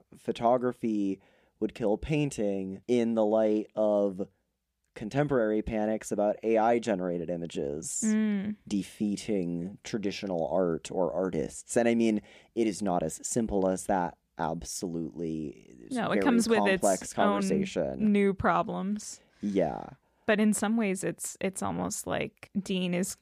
photography would kill painting in the light of contemporary panics about AI-generated images mm. defeating traditional art or artists. And I mean, it is not as simple as that. Absolutely, no. Very it comes complex with its conversation. own new problems. Yeah but in some ways it's it's almost like dean is